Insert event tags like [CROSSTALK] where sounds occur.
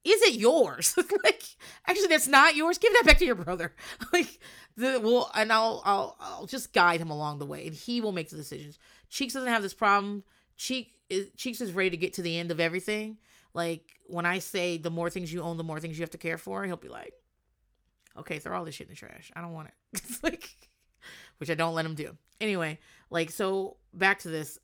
Is it yours? [LAUGHS] like, actually, that's not yours. Give that back to your brother. [LAUGHS] like, the, well, and I'll, I'll, I'll just guide him along the way, and he will make the decisions. Cheeks doesn't have this problem. Cheek is Cheeks is ready to get to the end of everything. Like, when I say the more things you own, the more things you have to care for, he'll be like, "Okay, throw all this shit in the trash. I don't want it." [LAUGHS] <It's> like, [LAUGHS] which I don't let him do anyway. Like, so back to this.